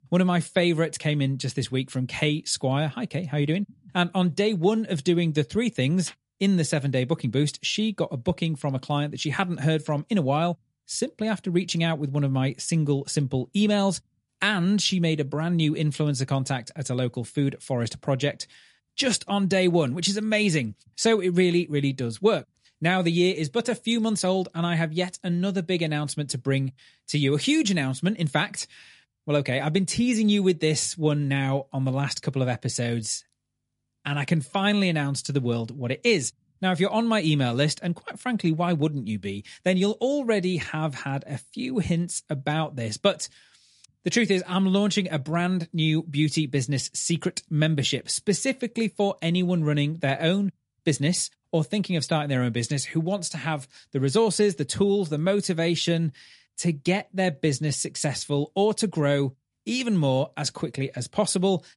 One of my favorites came in just this week from Kay Squire. Hi, Kay, how are you doing? And on day one of doing the three things in the seven day booking boost, she got a booking from a client that she hadn't heard from in a while simply after reaching out with one of my single, simple emails. And she made a brand new influencer contact at a local food forest project just on day one, which is amazing. So it really, really does work. Now, the year is but a few months old, and I have yet another big announcement to bring to you. A huge announcement, in fact. Well, okay, I've been teasing you with this one now on the last couple of episodes, and I can finally announce to the world what it is. Now, if you're on my email list, and quite frankly, why wouldn't you be? Then you'll already have had a few hints about this, but. The truth is, I'm launching a brand new beauty business secret membership specifically for anyone running their own business or thinking of starting their own business who wants to have the resources, the tools, the motivation to get their business successful or to grow even more as quickly as possible